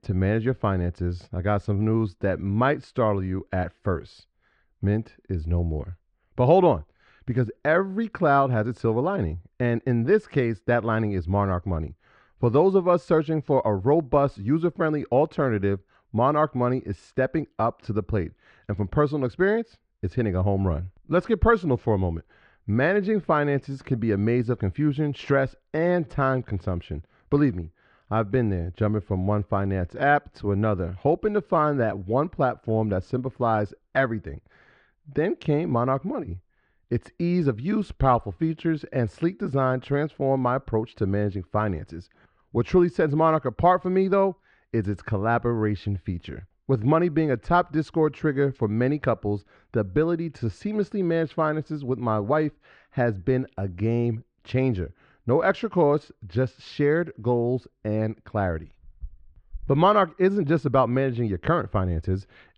to manage your finances, I got some news that might startle you at first. Mint is no more. But hold on, because every cloud has its silver lining. And in this case, that lining is Monarch Money. For those of us searching for a robust, user friendly alternative, Monarch Money is stepping up to the plate. And from personal experience, it's hitting a home run. Let's get personal for a moment. Managing finances can be a maze of confusion, stress, and time consumption. Believe me, I've been there, jumping from one finance app to another, hoping to find that one platform that simplifies everything. Then came Monarch Money. Its ease of use, powerful features, and sleek design transformed my approach to managing finances. What truly sets Monarch apart for me, though, is its collaboration feature. With money being a top Discord trigger for many couples, the ability to seamlessly manage finances with my wife has been a game changer. No extra costs, just shared goals and clarity. But Monarch isn't just about managing your current finances,